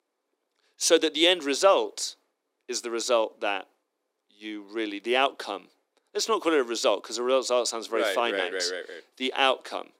so that the end result is the result that you really the outcome. Let's not call it a result, because a result sounds very right, finance. Right, right, right, right. The outcome.